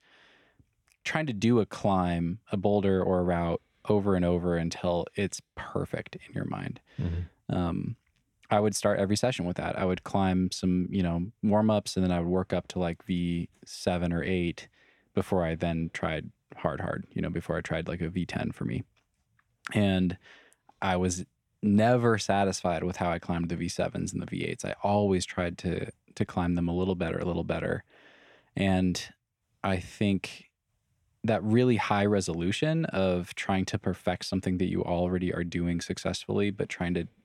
trying to do a climb, a boulder, or a route over and over until it's perfect in your mind. Mm-hmm. Um, I would start every session with that. I would climb some, you know, warm ups, and then I would work up to like V seven or eight before I then tried hard, hard, you know, before I tried like a V ten for me. And I was never satisfied with how I climbed the V7s and the V8s. I always tried to, to climb them a little better, a little better. And I think that really high resolution of trying to perfect something that you already are doing successfully, but trying to